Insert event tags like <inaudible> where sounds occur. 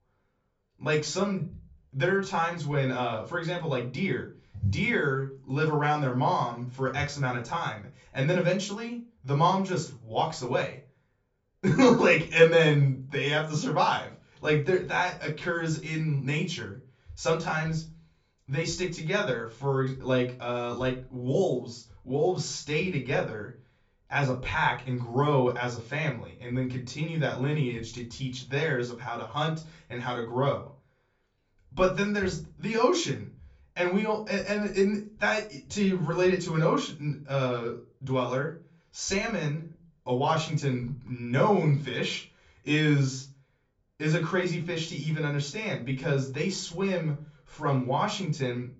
Like, some, there are times when, uh, for example, like deer, deer live around their mom for X amount of time, and then eventually the mom just walks away. <laughs> like and then they have to survive like that occurs in nature sometimes they stick together for like uh like wolves wolves stay together as a pack and grow as a family and then continue that lineage to teach theirs of how to hunt and how to grow but then there's the ocean and we all and in that to relate it to an ocean uh dweller salmon a Washington known fish is, is a crazy fish to even understand because they swim from Washington.